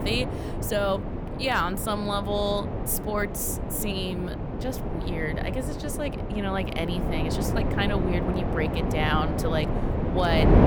So, yeah, on some level, sports seem just weird. I guess it's just like, you know, like anything, it's just like kind of weird when you break it down to like what